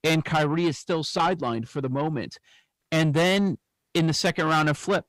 And Kyrie is still sidelined for the moment. And then in the second round, it